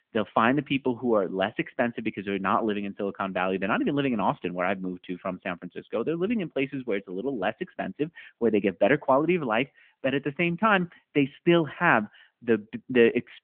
They'll find the people who are less expensive because they're not living in Silicon Valley. They're not even living in Austin, where I've moved to from San Francisco. They're living in places where it's a little less expensive, where they get better quality of life. But at the same time, they still have the, the